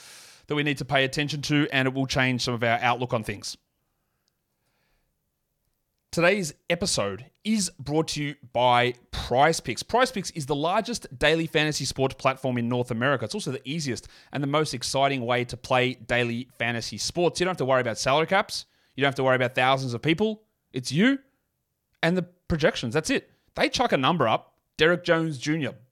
that we need to pay attention to, and it will change some of our outlook on things. Today's episode is brought to you by. Price Picks. Price Picks is the largest daily fantasy sports platform in North America. It's also the easiest and the most exciting way to play daily fantasy sports. You don't have to worry about salary caps. You don't have to worry about thousands of people. It's you and the projections. That's it. They chuck a number up. Derek Jones Jr.